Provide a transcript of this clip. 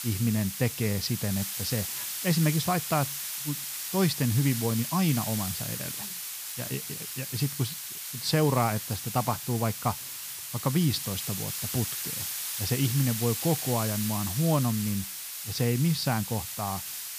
ihminen tekee siten, että se esimerkiksi laittaa toisten hyvinvoinnin aina omansa edelle. Ja, ja, ja, ja sitten kun seuraa, että sitä tapahtuu vaikka vaikka 15 vuotta putkeen ja se ihminen voi koko ajan vaan huonommin ja se ei missään kohtaa